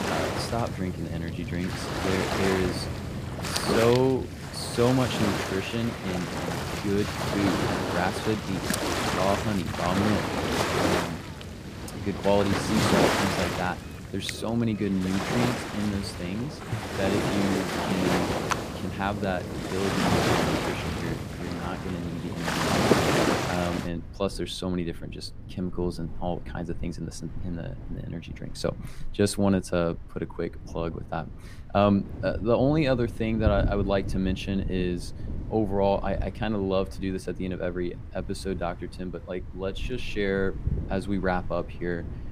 uh, stop drinking the energy drinks. There, there is, so so much nutrition in in good food like grass fed beef, raw honey, raw milk, um, good quality sea salt, things like that. There's so many good nutrients in those things that if you can can have that diligently through your nutrition you're you're not going to need the energy drinks um, and plus there's so many different just chemicals and all kinds of things in the in the in the energy drink so just wanted to put a quick plug with that um, uh, the only other thing that I, I would like to mention is overall i, I kind of love to do this at the end of every episode dr tim but like let's just share as we wrap up here